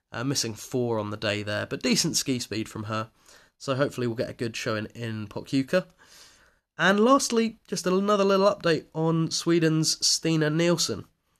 uh, missing four on the day there. But decent ski speed from her, so hopefully we'll get a good showing in Pokjuka. And lastly, just another little update on Sweden's Stina Nielsen.